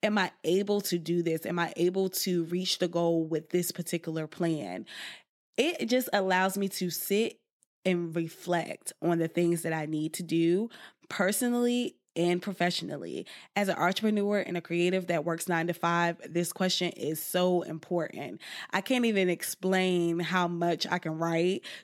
Am I able to do this? Am I able to reach the goal with this particular plan? It just allows me to sit. And reflect on the things that I need to do personally and professionally. As an entrepreneur and a creative that works nine to five, this question is so important. I can't even explain how much I can write